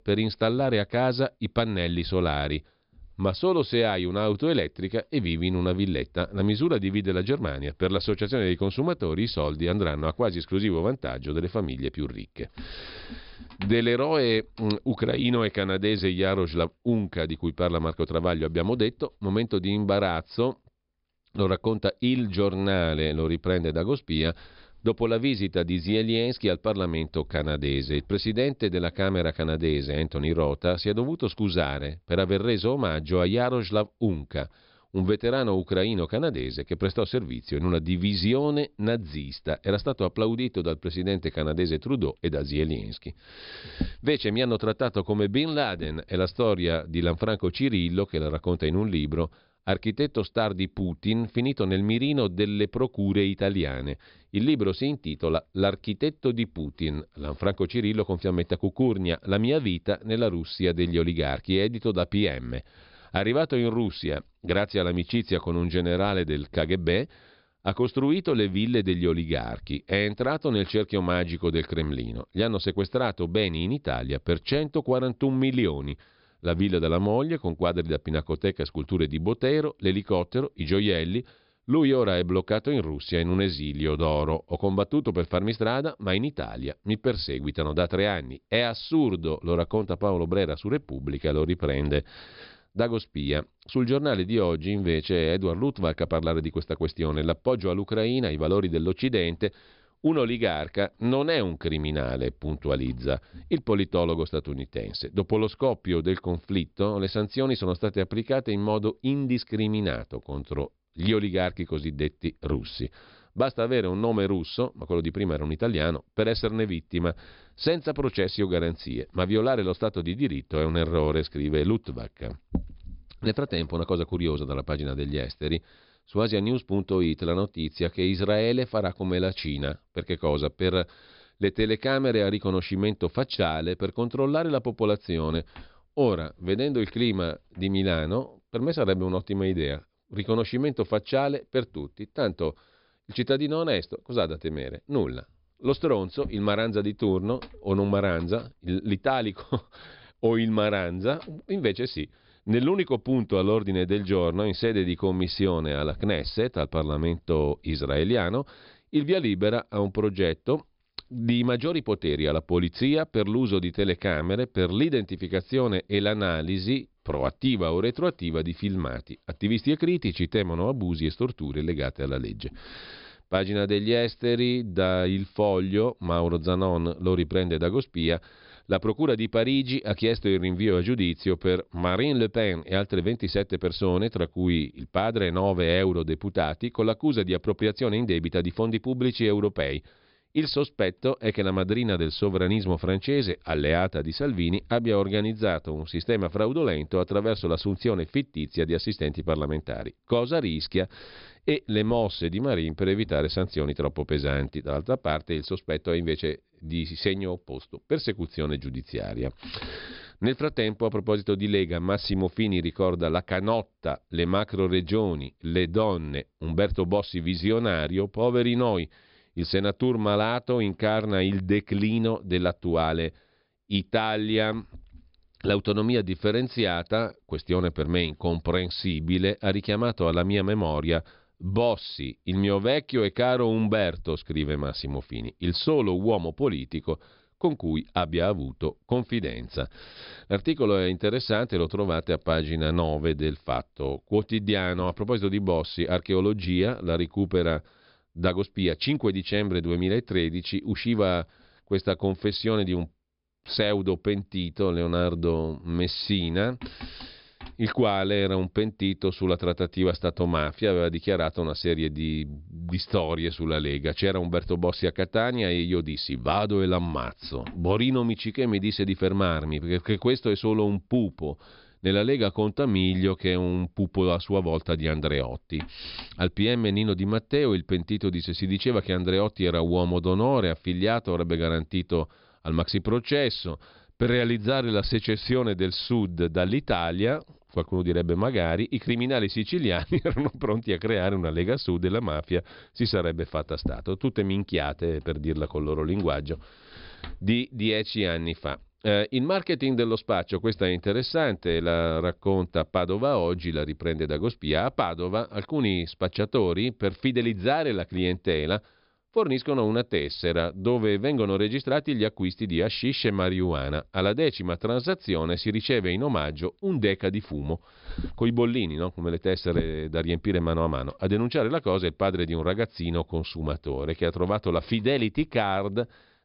per installare a casa i pannelli solari. Ma solo se hai un'auto elettrica e vivi in una villetta, la misura divide la Germania. Per l'associazione dei consumatori i soldi andranno a quasi esclusivo vantaggio delle famiglie più ricche. Dell'eroe ucraino e canadese Jaroslav Unka, di cui parla Marco Travaglio, abbiamo detto, momento di imbarazzo, lo racconta il giornale, lo riprende da Dagospia, dopo la visita di Zielensky al Parlamento canadese. Il presidente della Camera canadese, Anthony Rota, si è dovuto scusare per aver reso omaggio a Jaroslav Unka. Un veterano ucraino canadese che prestò servizio in una divisione nazista. Era stato applaudito dal presidente canadese Trudeau e da Zielinski. Invece mi hanno trattato come bin Laden e la storia di Lanfranco Cirillo, che la racconta in un libro, architetto star di Putin finito nel mirino delle procure italiane. Il libro si intitola L'Architetto di Putin. Lanfranco Cirillo con fiammetta cucurnia. La mia vita nella Russia degli oligarchi. Edito da PM. Arrivato in Russia grazie all'amicizia con un generale del KGB, ha costruito le ville degli oligarchi. È entrato nel cerchio magico del Cremlino. Gli hanno sequestrato beni in Italia per 141 milioni. La villa della moglie, con quadri da pinacoteca, e sculture di Botero, l'elicottero, i gioielli. Lui ora è bloccato in Russia in un esilio d'oro. Ho combattuto per farmi strada, ma in Italia mi perseguitano da tre anni. È assurdo, lo racconta Paolo Brera su Repubblica, lo riprende. Dagospia. Sul giornale di oggi invece Edward Lutwak a parlare di questa questione. L'appoggio all'Ucraina, ai valori dell'Occidente, un oligarca non è un criminale, puntualizza il politologo statunitense. Dopo lo scoppio del conflitto le sanzioni sono state applicate in modo indiscriminato contro gli oligarchi cosiddetti russi. Basta avere un nome russo, ma quello di prima era un italiano, per esserne vittima, senza processi o garanzie. Ma violare lo Stato di diritto è un errore, scrive Lutwak. Nel frattempo, una cosa curiosa dalla pagina degli esteri. Su asianews.it la notizia che Israele farà come la Cina. Per che cosa? Per le telecamere a riconoscimento facciale, per controllare la popolazione. Ora, vedendo il clima di Milano, per me sarebbe un'ottima idea. Riconoscimento facciale per tutti, tanto... Il cittadino onesto cosa ha da temere? Nulla. Lo stronzo, il maranza di turno o non maranza, l'italico o il maranza? Invece sì. Nell'unico punto all'ordine del giorno, in sede di commissione alla Knesset, al Parlamento israeliano, il Via Libera ha un progetto di maggiori poteri alla polizia per l'uso di telecamere per l'identificazione e l'analisi proattiva o retroattiva di filmati attivisti e critici temono abusi e torture legate alla legge pagina degli esteri da Il Foglio Mauro Zanon lo riprende da Gospia la procura di Parigi ha chiesto il rinvio a giudizio per Marine Le Pen e altre 27 persone tra cui il padre e 9 euro deputati con l'accusa di appropriazione in debita di fondi pubblici europei il sospetto è che la madrina del sovranismo francese, alleata di Salvini, abbia organizzato un sistema fraudolento attraverso l'assunzione fittizia di assistenti parlamentari. Cosa rischia? E le mosse di Marine per evitare sanzioni troppo pesanti. Dall'altra parte il sospetto è invece di segno opposto, persecuzione giudiziaria. Nel frattempo, a proposito di Lega, Massimo Fini ricorda la canotta, le macro-regioni, le donne, Umberto Bossi visionario, poveri noi. Il senatore malato incarna il declino dell'attuale Italia. L'autonomia differenziata, questione per me incomprensibile, ha richiamato alla mia memoria Bossi, il mio vecchio e caro Umberto, scrive Massimo Fini, il solo uomo politico con cui abbia avuto confidenza. L'articolo è interessante, lo trovate a pagina 9 del Fatto Quotidiano. A proposito di Bossi, archeologia, la recupera... Dagospia 5 dicembre 2013 usciva questa confessione di un pseudo pentito, Leonardo Messina, il quale era un pentito sulla trattativa Stato-Mafia, aveva dichiarato una serie di, di storie sulla Lega. C'era Umberto Bossi a Catania e io dissi vado e l'ammazzo. Borino Miciche mi disse di fermarmi perché questo è solo un pupo. Nella Lega Contamiglio, che è un pupo a sua volta di Andreotti. Al PM Nino Di Matteo, il pentito disse: si diceva che Andreotti era uomo d'onore, affiliato, avrebbe garantito al Maxi processo per realizzare la secessione del sud dall'Italia. Qualcuno direbbe magari: i criminali siciliani erano pronti a creare una Lega Sud e la mafia si sarebbe fatta Stato. Tutte minchiate, per dirla con il loro linguaggio, di dieci anni fa. Eh, il marketing dello spaccio, questa è interessante, la racconta Padova oggi, la riprende da Gospia. A Padova alcuni spacciatori, per fidelizzare la clientela, forniscono una tessera dove vengono registrati gli acquisti di hashish e marijuana. Alla decima transazione si riceve in omaggio un deca di fumo, con i bollini no? come le tessere da riempire mano a mano. A denunciare la cosa è il padre di un ragazzino consumatore che ha trovato la Fidelity Card